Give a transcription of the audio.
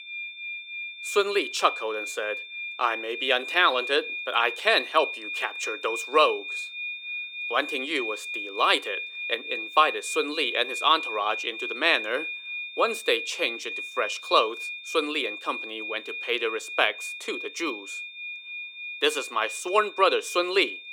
Sun Li chuckled and said, "I may be untalented, but I can help you capture those rogues." Ting Yu was delighted. And invited Sun Li and his entourage into the manor. Once they changed into fresh clothes, Sun Li and company went to pay their respects to the Jews. This is my sworn brother Sun Li,